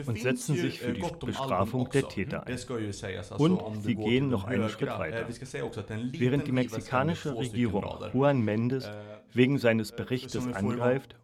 und setzen sich für die Bestrafung der Täter ein. Und sie gehen noch einen Schritt weiter. Während die mexikanische Regierung Juan Mendes wegen seines Berichtes angreift